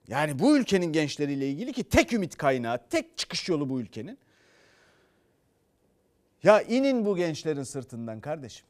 Yani bu ülkenin gençleriyle ilgili ki tek ümit kaynağı, tek çıkış yolu bu ülkenin. Ya inin bu gençlerin sırtından kardeşim.